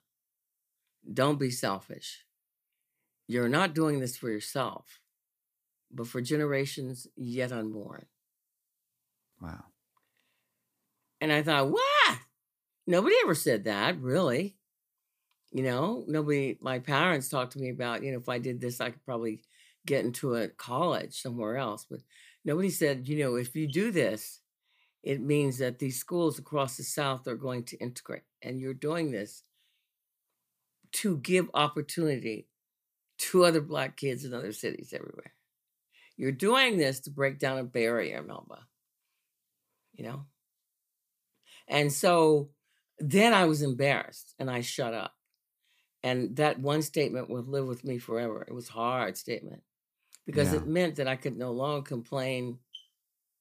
don't be selfish. You're not doing this for yourself, but for generations yet unborn." Wow. And I thought, wow, nobody ever said that, really. You know, nobody, my parents talked to me about, you know, if I did this, I could probably get into a college somewhere else. But nobody said, you know, if you do this, it means that these schools across the South are going to integrate. And you're doing this to give opportunity to other Black kids in other cities everywhere. You're doing this to break down a barrier, Melba, you know? And so then I was embarrassed and I shut up. And that one statement would live with me forever. It was a hard statement because yeah. it meant that I could no longer complain